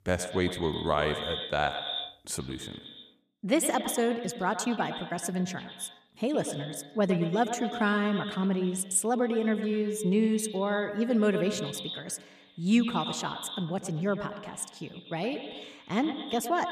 best way to arrive at that solution. This episode is brought to you by Progressive Insurance. Hey listeners, whether you love true crime or comedies, celebrity interviews, news or even motivational speakers, you call the shots on what's in your podcast queue, right? And guess what?